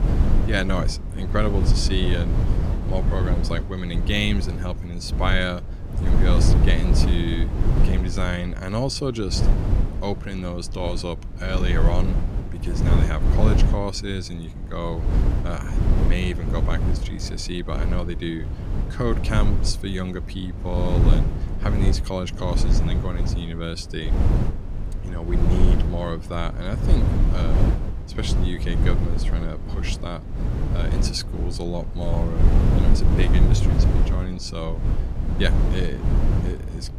yeah, no, it's incredible to see and more programs like Women in Games and helping inspire. Young girls to get into game design and also just opening those doors up earlier on because now they have college courses and you can go, uh, may even go back as GCSE, but I know they do code camps for younger people and having these college courses and then going into university. You know, we need more of that. And I think, uh, especially the UK government's trying to push that uh, into schools a lot more. And, you know, it's a big industry to be joining. So, yeah it's it